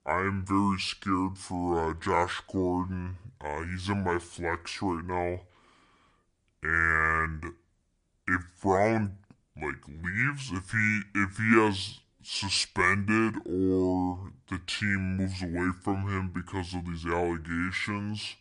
I'm very scared for uh, Josh Gordon. Uh, he's in my flex right now. And if Brown like leaves, if he, if he has suspended or the team moves away from him because of these allegations,